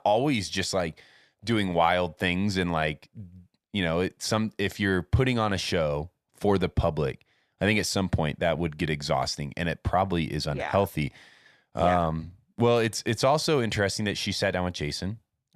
always just like doing wild things and like you know it's some if you're putting on a show for the public, I think at some point that would get exhausting and it probably is unhealthy yeah. Yeah. um well it's it's also interesting that she sat down with Jason